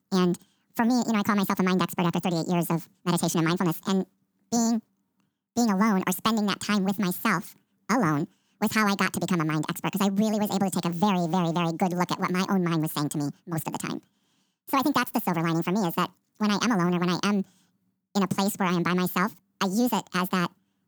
And for me, you know, I call myself a mind expert after 38 years of meditation and mindfulness and being. Being alone or spending that time with myself alone was how I got to become a mind expert because I really was able to take a very, very, very good look at what my own mind was saying to me most of the time. So I think that's the silver lining for me is that when I am alone or when I am in a place where I am by myself, I use it as that